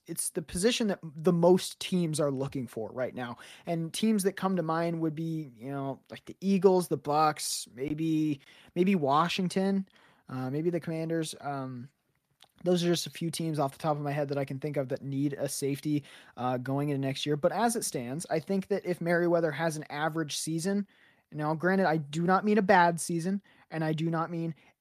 it's the position that the most teams are looking for right now. And teams that come to mind would be, you know, like the Eagles, the Bucks, maybe maybe Washington, uh, maybe the Commanders. Um those are just a few teams off the top of my head that I can think of that need a safety uh, going into next year. But as it stands, I think that if Meriwether has an average season, now granted, I do not mean a bad season and I do not mean